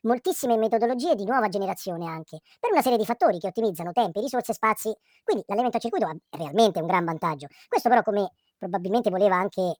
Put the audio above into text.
moltissime metodologie di nuova generazione anche, per una serie di fattori che ottimizzano tempi, risorse, spazi. Quindi l'allenamento a circuito ha realmente un gran vantaggio. Questo però, come probabilmente voleva anche